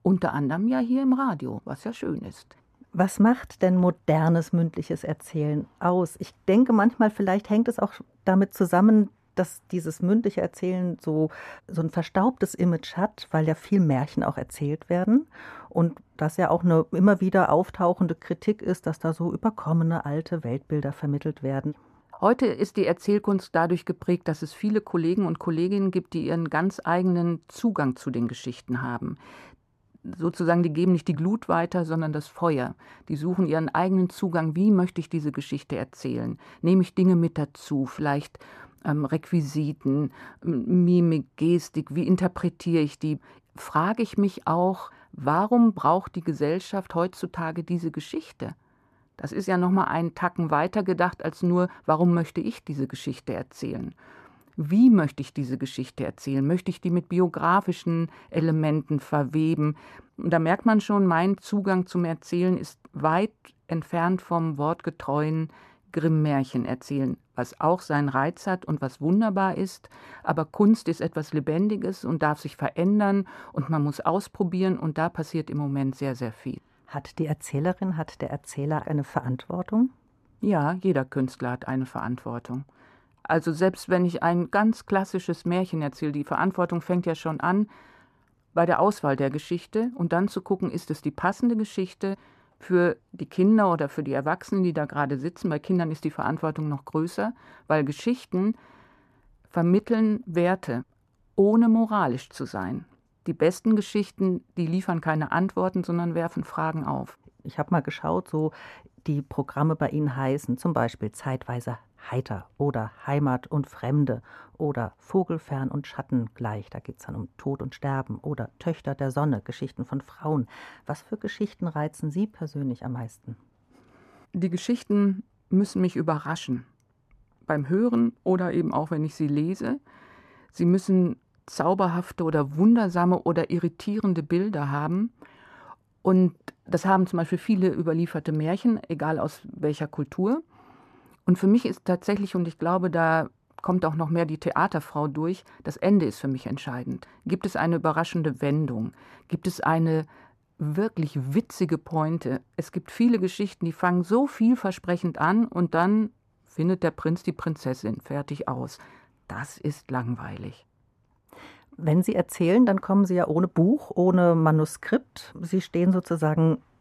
unter anderem ja hier im radio was ja schön ist was macht denn modernes mündliches Erzählen aus? Ich denke, manchmal vielleicht hängt es auch damit zusammen, dass dieses mündliche Erzählen so, so ein verstaubtes Image hat, weil ja viel Märchen auch erzählt werden. Und dass ja auch eine immer wieder auftauchende Kritik ist, dass da so überkommene alte Weltbilder vermittelt werden. Heute ist die Erzählkunst dadurch geprägt, dass es viele Kollegen und Kolleginnen gibt, die ihren ganz eigenen Zugang zu den Geschichten haben. Sozusagen, die geben nicht die Glut weiter, sondern das Feuer. Die suchen ihren eigenen Zugang. Wie möchte ich diese Geschichte erzählen? Nehme ich Dinge mit dazu, vielleicht ähm, Requisiten, Mimik, Gestik, wie interpretiere ich die? Frage ich mich auch, warum braucht die Gesellschaft heutzutage diese Geschichte? Das ist ja noch mal einen Tacken weiter gedacht, als nur, warum möchte ich diese Geschichte erzählen? Wie möchte ich diese Geschichte erzählen? Möchte ich die mit biografischen Elementen verweben? Und da merkt man schon, mein Zugang zum Erzählen ist weit entfernt vom wortgetreuen Grimm-Märchen erzählen, was auch seinen Reiz hat und was wunderbar ist. Aber Kunst ist etwas Lebendiges und darf sich verändern und man muss ausprobieren und da passiert im Moment sehr, sehr viel. Hat die Erzählerin, hat der Erzähler eine Verantwortung? Ja, jeder Künstler hat eine Verantwortung. Also selbst wenn ich ein ganz klassisches Märchen erzähle, die Verantwortung fängt ja schon an bei der Auswahl der Geschichte und dann zu gucken, ist es die passende Geschichte für die Kinder oder für die Erwachsenen, die da gerade sitzen. Bei Kindern ist die Verantwortung noch größer, weil Geschichten vermitteln Werte, ohne moralisch zu sein. Die besten Geschichten, die liefern keine Antworten, sondern werfen Fragen auf. Ich habe mal geschaut, so die Programme bei Ihnen heißen zum Beispiel zeitweise Heiter oder Heimat und Fremde oder Vogelfern und Schatten gleich. Da geht es dann um Tod und Sterben oder Töchter der Sonne, Geschichten von Frauen. Was für Geschichten reizen Sie persönlich am meisten? Die Geschichten müssen mich überraschen. Beim Hören oder eben auch, wenn ich sie lese. Sie müssen zauberhafte oder wundersame oder irritierende Bilder haben. Und das haben zum Beispiel viele überlieferte Märchen, egal aus welcher Kultur. Und für mich ist tatsächlich, und ich glaube, da kommt auch noch mehr die Theaterfrau durch, das Ende ist für mich entscheidend. Gibt es eine überraschende Wendung? Gibt es eine wirklich witzige Pointe? Es gibt viele Geschichten, die fangen so vielversprechend an, und dann findet der Prinz die Prinzessin fertig aus. Das ist langweilig. Wenn Sie erzählen, dann kommen Sie ja ohne Buch, ohne Manuskript. Sie stehen sozusagen